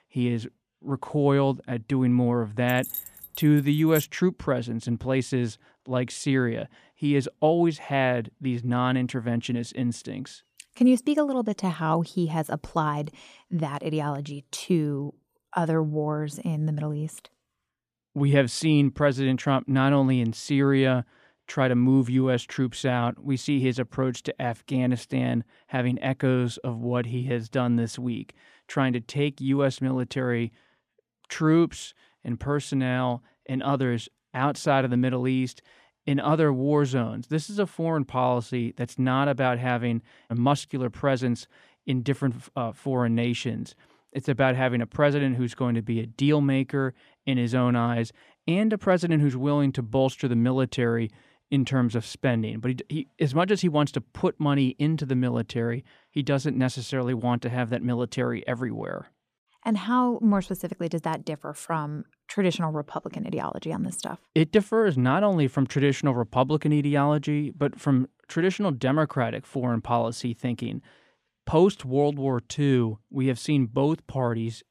he has recoiled at doing more of that to the us troop presence in places like syria he has always had these non-interventionist instincts. can you speak a little bit to how he has applied that ideology to other wars in the middle east. We have seen President Trump not only in Syria try to move U.S. troops out, we see his approach to Afghanistan having echoes of what he has done this week, trying to take U.S. military troops and personnel and others outside of the Middle East in other war zones. This is a foreign policy that's not about having a muscular presence in different uh, foreign nations. It's about having a president who's going to be a deal maker. In his own eyes, and a president who's willing to bolster the military in terms of spending, but he, he as much as he wants to put money into the military, he doesn't necessarily want to have that military everywhere. And how more specifically does that differ from traditional Republican ideology on this stuff? It differs not only from traditional Republican ideology, but from traditional Democratic foreign policy thinking. Post World War II, we have seen both parties